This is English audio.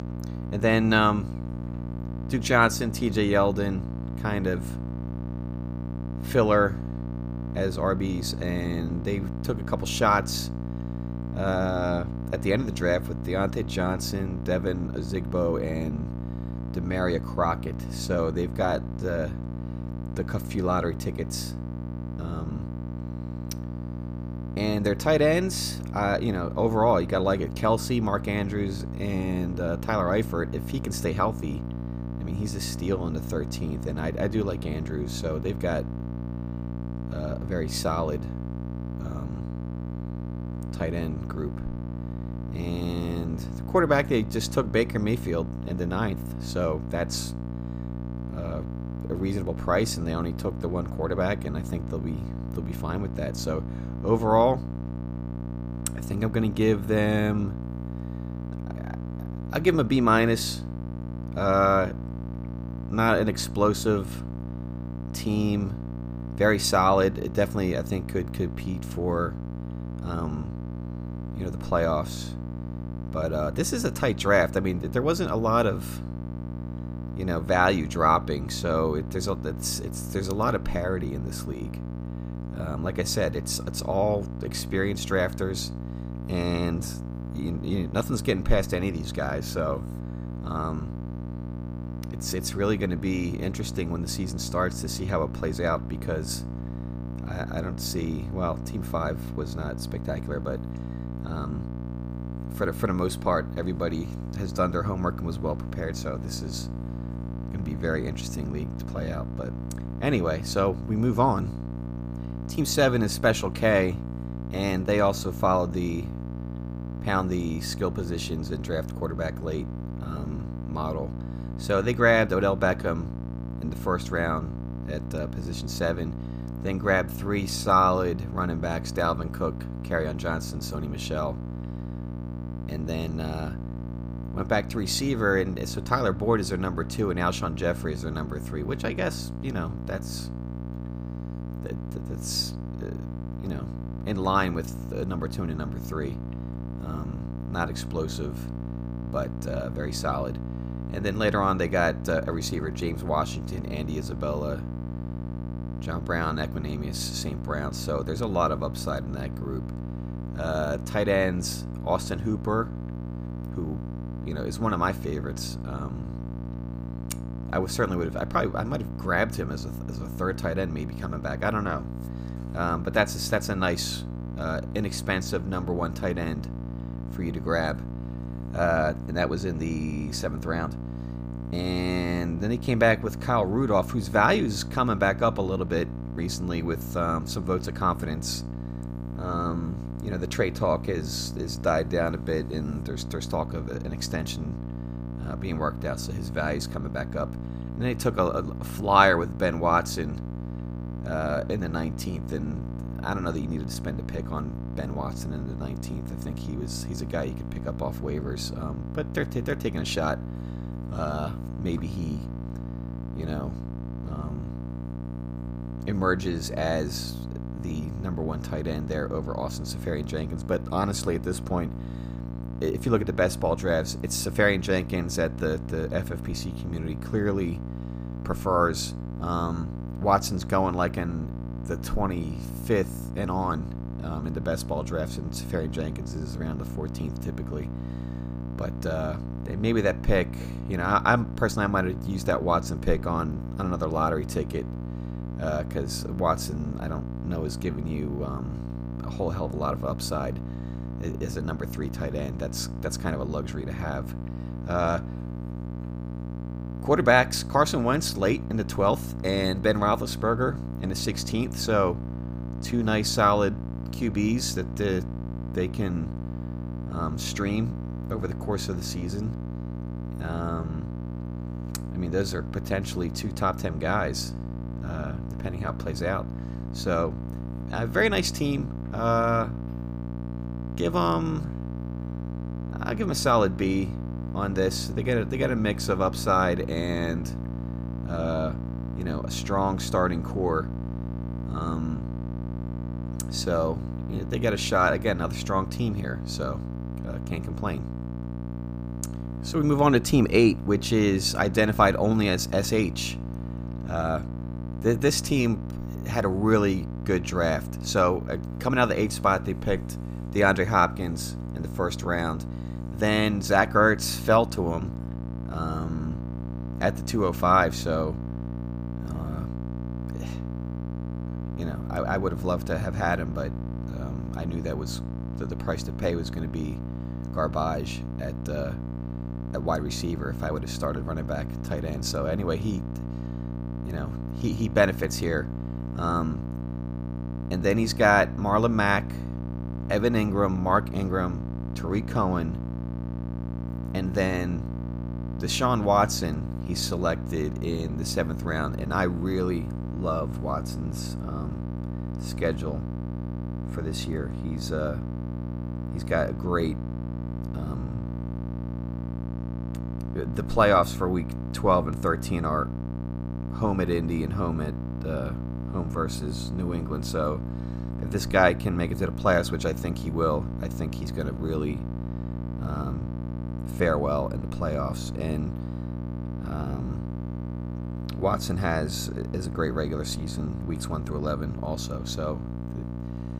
and then um. Duke Johnson, T.J. Yeldon, kind of filler as RBs, and they took a couple shots uh, at the end of the draft with Deontay Johnson, Devin Zigbo, and Demaria Crockett. So they've got uh, the the few lottery tickets, um, and their tight ends. Uh, you know, overall, you got to like it. Kelsey, Mark Andrews, and uh, Tyler Eifert. If he can stay healthy. I mean, he's a steal in the thirteenth, and I, I do like Andrews. So they've got uh, a very solid um, tight end group, and the quarterback they just took Baker Mayfield in the ninth. So that's uh, a reasonable price, and they only took the one quarterback, and I think they'll be they'll be fine with that. So overall, I think I'm going to give them. I'll give them a B minus. Uh, not an explosive team, very solid. It definitely, I think, could compete for, um, you know, the playoffs. But uh, this is a tight draft. I mean, there wasn't a lot of, you know, value dropping. So it, there's a it's, it's, there's a lot of parity in this league. Um, like I said, it's it's all experienced drafters, and you, you, nothing's getting past any of these guys. So. Um, it's, it's really going to be interesting when the season starts to see how it plays out because I, I don't see. Well, Team 5 was not spectacular, but um, for, the, for the most part, everybody has done their homework and was well prepared. So this is going to be a very interesting league to play out. But anyway, so we move on. Team 7 is Special K, and they also followed the pound the skill positions and draft quarterback late um, model. So they grabbed Odell Beckham in the first round at uh, position seven, then grabbed three solid running backs Dalvin Cook, Carrion Johnson, Sony Michelle, and then uh, went back to receiver. And so Tyler Boyd is their number two, and Alshon Jeffrey is their number three, which I guess, you know, that's, that, that, that's uh, you know, in line with uh, number two and a number three. Um, not explosive, but uh, very solid. And then later on, they got uh, a receiver James Washington, Andy Isabella, John Brown, Equinamius St. Brown. So there's a lot of upside in that group. Uh, tight ends: Austin Hooper, who you know is one of my favorites. Um, I would certainly would have. I probably, I might have grabbed him as a, as a third tight end, maybe coming back. I don't know. Um, but that's a, that's a nice, uh, inexpensive number one tight end for you to grab. Uh, and that was in the seventh round, and then he came back with Kyle Rudolph, whose value is coming back up a little bit recently with um, some votes of confidence. Um, you know, the trade talk has is died down a bit, and there's there's talk of a, an extension uh, being worked out, so his value is coming back up. And then he took a, a flyer with Ben Watson uh, in the nineteenth, and I don't know that you needed to spend a pick on. Watson in the nineteenth. I think he was—he's a guy you could pick up off waivers. Um, but they're—they're t- they're taking a shot. Uh, maybe he, you know, um emerges as the number one tight end there over Austin Safarian Jenkins. But honestly, at this point, if you look at the best ball drafts, it's Safarian Jenkins that the the FFPC community clearly prefers. Um Watson's going like in the twenty fifth and on. Um, in the best ball drafts, and Farin Jenkins is around the fourteenth typically, but uh, maybe that pick, you know, I personally I might have used that Watson pick on, on another lottery ticket because uh, Watson I don't know is giving you um, a whole hell of a lot of upside as a number three tight end. That's that's kind of a luxury to have. Uh, quarterbacks: Carson Wentz late in the twelfth, and Ben Roethlisberger in the sixteenth. So two nice solid qbs that the, they can um, stream over the course of the season um, i mean those are potentially two top 10 guys uh, depending how it plays out so a uh, very nice team uh, give them i give them a solid b on this they got a, a mix of upside and uh, you know a strong starting core um, so you know, they got a shot again. Another strong team here, so uh, can't complain. So we move on to Team Eight, which is identified only as SH. Uh, th- this team had a really good draft. So uh, coming out of the eighth spot, they picked DeAndre Hopkins in the first round. Then Zach Ertz fell to him um, at the two hundred five. So. Uh, eh. You know, I, I would have loved to have had him, but um, I knew that was that the price to pay was gonna be Garbage at uh, at wide receiver if I would have started running back tight end. So anyway, he you know, he, he benefits here. Um, and then he's got Marlon Mack, Evan Ingram, Mark Ingram, Tariq Cohen, and then Deshaun Watson he selected in the seventh round, and I really love watson's um, schedule for this year he's uh he's got a great um, the playoffs for week 12 and 13 are home at indy and home at uh, home versus new england so if this guy can make it to the playoffs which i think he will i think he's going to really um farewell in the playoffs and um Watson has is a great regular season, weeks one through eleven, also. So,